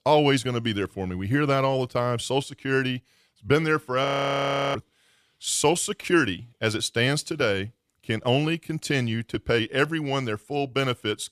always going to be there for me. we hear that all the time. social security has been there forever forth. social security as it stands today can only continue to pay everyone their full benefits